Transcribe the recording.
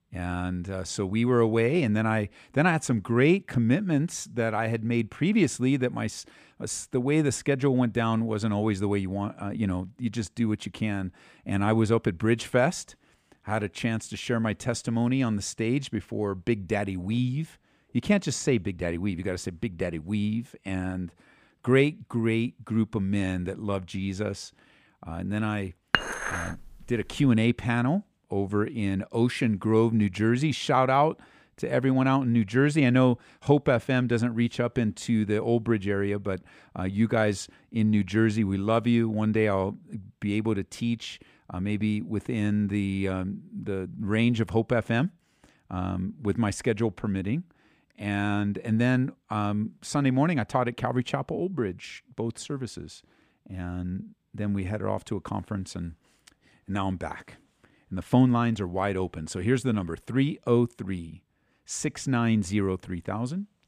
And uh, so we were away, and then I then I had some great commitments that I had made previously. That my uh, the way the schedule went down wasn't always the way you want. Uh, you know, you just do what you can. And I was up at Bridge Fest. Had a chance to share my testimony on the stage before Big Daddy Weave. You can't just say Big Daddy Weave; you got to say Big Daddy Weave. And great, great group of men that love Jesus. Uh, and then I uh, did q and A Q&A panel over in Ocean Grove, New Jersey. Shout out to everyone out in New Jersey. I know Hope FM doesn't reach up into the Old Bridge area, but uh, you guys in New Jersey, we love you. One day I'll be able to teach. Uh, maybe within the, um, the range of Hope FM um, with my schedule permitting. And, and then um, Sunday morning, I taught at Calvary Chapel Old Bridge, both services. And then we headed off to a conference, and, and now I'm back. And the phone lines are wide open. So here's the number 303 690 3000.